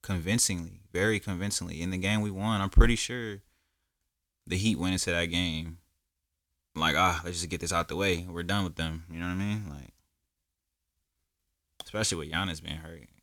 convincingly, very convincingly. In the game we won, I'm pretty sure the Heat went into that game I'm like ah, let's just get this out the way. We're done with them. You know what I mean? Like especially with Giannis being hurt, I